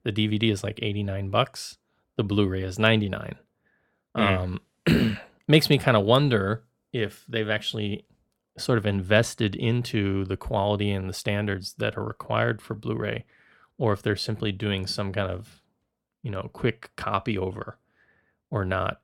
The DVD is like eighty-nine bucks. The Blu-ray is ninety-nine. Mm-hmm. Um, makes me kind of wonder if they've actually sort of invested into the quality and the standards that are required for Blu-ray, or if they're simply doing some kind of, you know, quick copy over, or not.